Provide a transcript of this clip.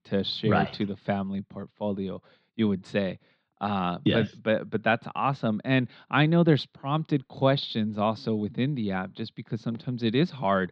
to share right. to the family portfolio, you would say uh yes. but, but but that's awesome and i know there's prompted questions also within the app just because sometimes it is hard